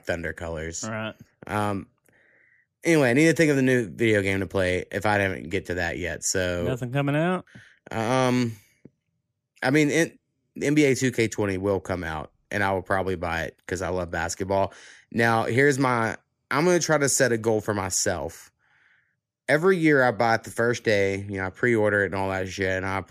thunder colors. All right. Um. Anyway, I need to think of the new video game to play if I did not get to that yet. So nothing coming out. Um. I mean, it, NBA 2K20 will come out, and I will probably buy it because I love basketball. Now, here's my. I'm gonna try to set a goal for myself. Every year I buy it the first day, you know, I pre-order it and all that shit. And I